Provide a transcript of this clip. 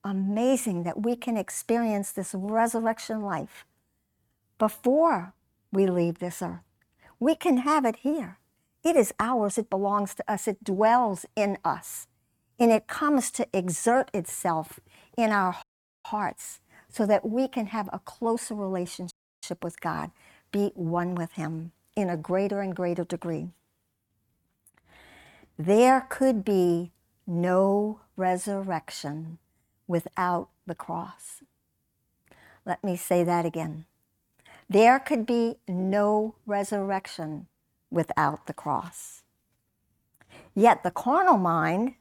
amazing that we can experience this resurrection life before we leave this earth. We can have it here. It is ours, it belongs to us, it dwells in us, and it comes to exert itself in our hearts so that we can have a closer relationship with God, be one with Him. In a greater and greater degree. There could be no resurrection without the cross. Let me say that again. There could be no resurrection without the cross. Yet the carnal mind